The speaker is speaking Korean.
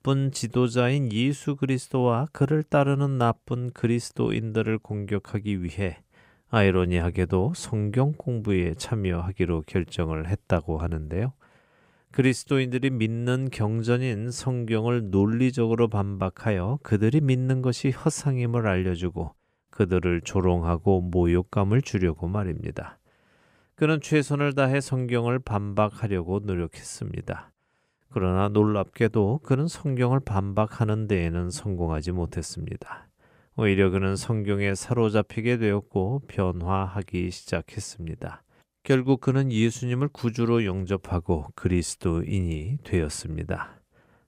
지도자인 예수 그리스도와 그를 따르는 나쁜 그리스도인들을 공격하기 위해 아이러니하게도 성경 공부에 참여하기로 결정을 했다고 하는데요. 그리스도인들이 믿는 경전인 성경을 논리적으로 반박하여 그들이 믿는 것이 허상임을 알려주고 그들을 조롱하고 모욕감을 주려고 말입니다. 그는 최선을 다해 성경을 반박하려고 노력했습니다. 그러나 놀랍게도 그는 성경을 반박하는 데에는 성공하지 못했습니다. 오히려 그는 성경에 사로잡히게 되었고 변화하기 시작했습니다. 결국 그는 예수님을 구주로 영접하고 그리스도인이 되었습니다.